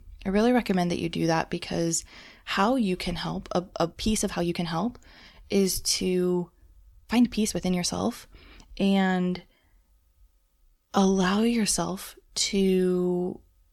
i really recommend that you do that because how you can help a, a piece of how you can help is to find peace within yourself and allow yourself to